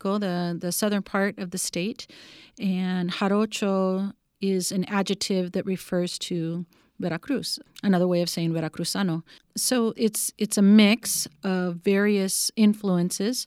the, the southern part of the state. And Jarocho is an adjective that refers to. Veracruz another way of saying Veracruzano so it's it's a mix of various influences